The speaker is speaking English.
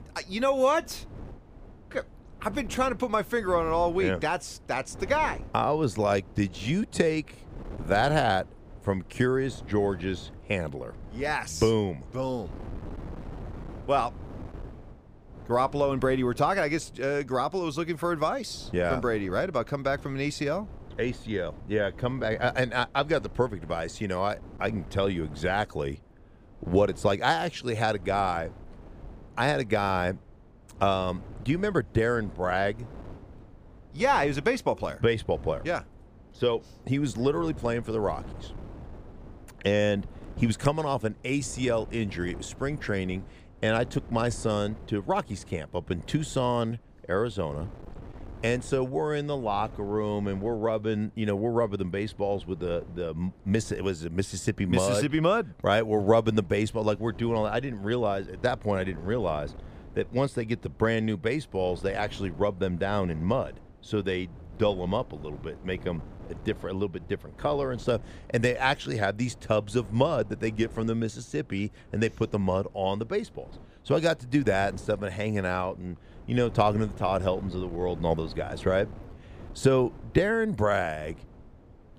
I. You know what? I've been trying to put my finger on it all week. Yeah. That's that's the guy. I was like, did you take that hat from Curious George's handler? Yes. Boom. Boom. Well, Garoppolo and Brady were talking. I guess uh, Garoppolo was looking for advice yeah. from Brady, right, about coming back from an ACL acl yeah come back and i've got the perfect advice you know I, I can tell you exactly what it's like i actually had a guy i had a guy um do you remember darren bragg yeah he was a baseball player baseball player yeah so he was literally playing for the rockies and he was coming off an acl injury it was spring training and i took my son to rockies camp up in tucson arizona and so we're in the locker room and we're rubbing, you know, we're rubbing the baseballs with the Miss—it the, Mississippi mud. Mississippi mud. Right. We're rubbing the baseball like we're doing all that. I didn't realize, at that point, I didn't realize that once they get the brand new baseballs, they actually rub them down in mud. So they dull them up a little bit, make them a different a little bit different color and stuff. And they actually had these tubs of mud that they get from the Mississippi and they put the mud on the baseballs. So I got to do that and stuff and hanging out and you know talking to the Todd Helton's of the world and all those guys, right? So Darren Bragg